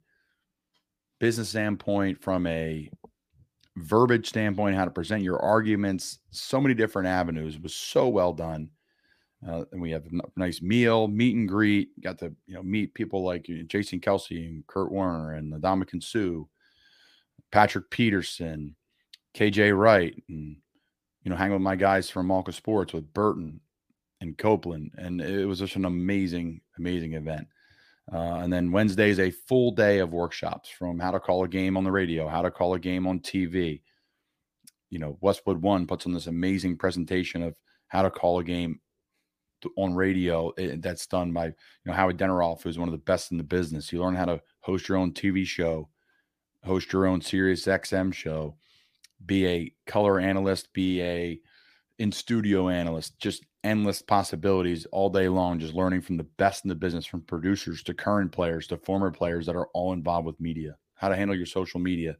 business standpoint from a verbiage standpoint how to present your arguments so many different avenues it was so well done uh, and we have a nice meal meet and greet got to you know meet people like jason kelsey and kurt warner and the dominican sue patrick peterson kj wright and you know hang with my guys from Malka sports with burton in copeland and it was just an amazing amazing event uh, and then wednesday is a full day of workshops from how to call a game on the radio how to call a game on tv you know westwood one puts on this amazing presentation of how to call a game on radio it, that's done by you know howard deneroff who is one of the best in the business you learn how to host your own tv show host your own serious xm show be a color analyst be a in studio analyst just endless possibilities all day long just learning from the best in the business from producers to current players to former players that are all involved with media how to handle your social media